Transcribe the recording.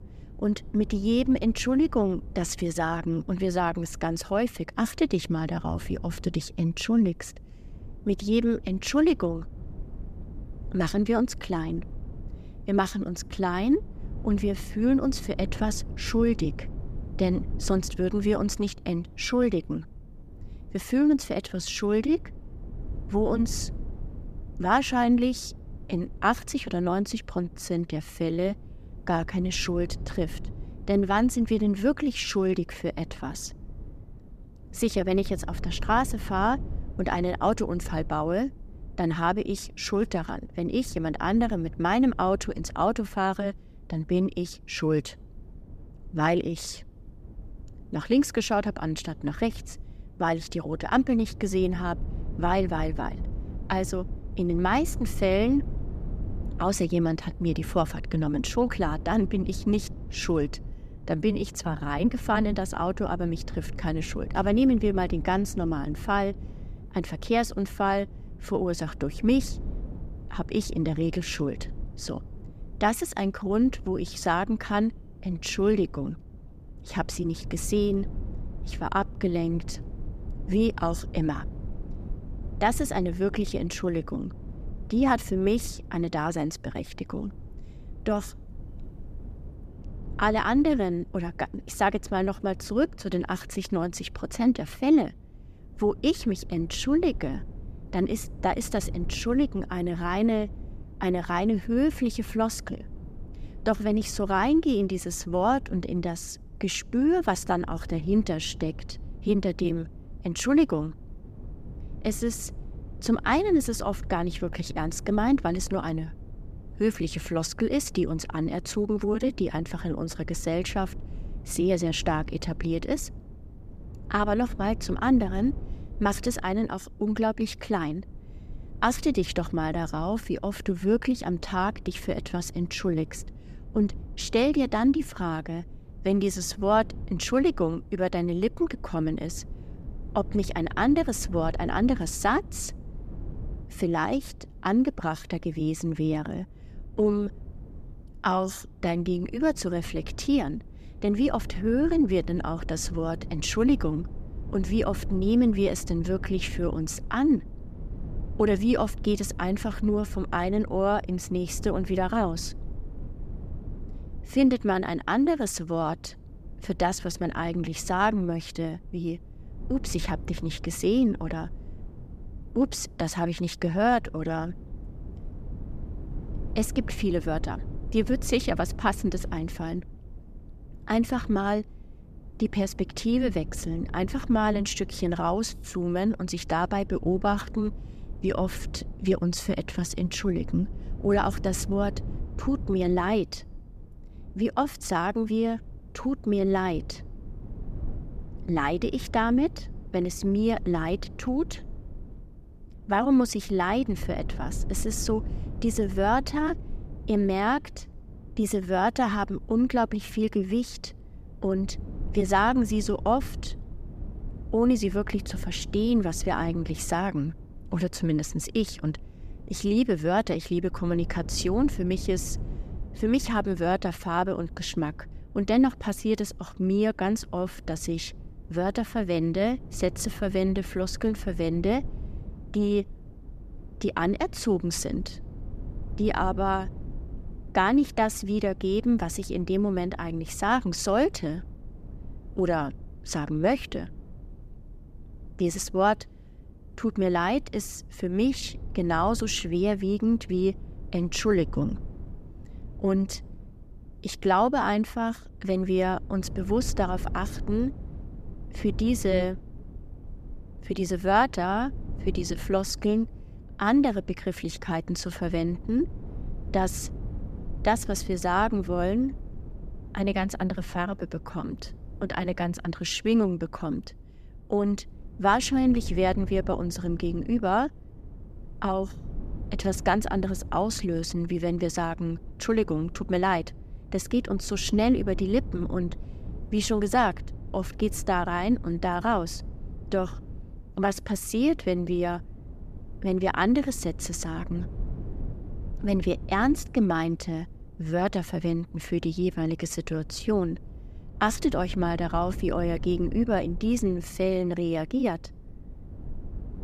Und mit jedem Entschuldigung, das wir sagen, und wir sagen es ganz häufig, achte dich mal darauf, wie oft du dich entschuldigst, mit jedem Entschuldigung machen wir uns klein. Wir machen uns klein und wir fühlen uns für etwas schuldig, denn sonst würden wir uns nicht entschuldigen. Wir fühlen uns für etwas schuldig, wo uns wahrscheinlich in 80 oder 90 Prozent der Fälle gar keine Schuld trifft. Denn wann sind wir denn wirklich schuldig für etwas? Sicher, wenn ich jetzt auf der Straße fahre und einen Autounfall baue, dann habe ich Schuld daran. Wenn ich jemand anderem mit meinem Auto ins Auto fahre, dann bin ich schuld. Weil ich nach links geschaut habe, anstatt nach rechts. Weil ich die rote Ampel nicht gesehen habe. Weil, weil, weil. Also, in den meisten Fällen, außer jemand hat mir die Vorfahrt genommen, schon klar, dann bin ich nicht schuld. Dann bin ich zwar reingefahren in das Auto, aber mich trifft keine Schuld. Aber nehmen wir mal den ganz normalen Fall. Ein Verkehrsunfall verursacht durch mich, habe ich in der Regel Schuld. So, das ist ein Grund, wo ich sagen kann, Entschuldigung. Ich habe sie nicht gesehen, ich war abgelenkt, wie auch immer. Das ist eine wirkliche Entschuldigung. Die hat für mich eine Daseinsberechtigung. Doch alle anderen, oder ich sage jetzt mal nochmal zurück zu den 80, 90 Prozent der Fälle, wo ich mich entschuldige, dann ist, da ist das Entschuldigen eine reine, eine reine höfliche Floskel. Doch wenn ich so reingehe in dieses Wort und in das Gespür, was dann auch dahinter steckt, hinter dem Entschuldigung, es ist, zum einen ist es oft gar nicht wirklich ernst gemeint, weil es nur eine höfliche Floskel ist, die uns anerzogen wurde, die einfach in unserer Gesellschaft sehr, sehr stark etabliert ist. Aber noch mal zum anderen, macht es einen auch unglaublich klein. Achte dich doch mal darauf, wie oft du wirklich am Tag dich für etwas entschuldigst, und stell dir dann die Frage, wenn dieses Wort Entschuldigung über deine Lippen gekommen ist, ob nicht ein anderes Wort, ein anderer Satz vielleicht angebrachter gewesen wäre, um auch dein Gegenüber zu reflektieren, denn wie oft hören wir denn auch das Wort Entschuldigung? Und wie oft nehmen wir es denn wirklich für uns an? Oder wie oft geht es einfach nur vom einen Ohr ins nächste und wieder raus? Findet man ein anderes Wort für das, was man eigentlich sagen möchte, wie, ups, ich hab dich nicht gesehen oder, ups, das habe ich nicht gehört? Oder... Es gibt viele Wörter. Dir wird sicher was Passendes einfallen. Einfach mal. Die Perspektive wechseln, einfach mal ein Stückchen rauszoomen und sich dabei beobachten, wie oft wir uns für etwas entschuldigen. Oder auch das Wort, tut mir leid. Wie oft sagen wir, tut mir leid. Leide ich damit, wenn es mir leid tut? Warum muss ich leiden für etwas? Es ist so, diese Wörter, ihr merkt, diese Wörter haben unglaublich viel Gewicht und wir sagen sie so oft ohne sie wirklich zu verstehen, was wir eigentlich sagen, oder zumindest ich und ich liebe Wörter, ich liebe Kommunikation, für mich ist für mich haben Wörter Farbe und Geschmack und dennoch passiert es auch mir ganz oft, dass ich Wörter verwende, Sätze verwende, Floskeln verwende, die die anerzogen sind, die aber gar nicht das wiedergeben, was ich in dem Moment eigentlich sagen sollte oder sagen möchte. Dieses Wort tut mir leid, ist für mich genauso schwerwiegend wie Entschuldigung. Und ich glaube einfach, wenn wir uns bewusst darauf achten, für diese, für diese Wörter, für diese Floskeln andere Begrifflichkeiten zu verwenden, dass das, was wir sagen wollen, eine ganz andere Farbe bekommt und eine ganz andere Schwingung bekommt. Und wahrscheinlich werden wir bei unserem Gegenüber auch etwas ganz anderes auslösen, wie wenn wir sagen: "Entschuldigung, tut mir leid". Das geht uns so schnell über die Lippen und wie schon gesagt, oft geht's da rein und da raus. Doch was passiert, wenn wir wenn wir andere Sätze sagen, wenn wir ernst gemeinte Wörter verwenden für die jeweilige Situation? Tastet euch mal darauf, wie euer Gegenüber in diesen Fällen reagiert.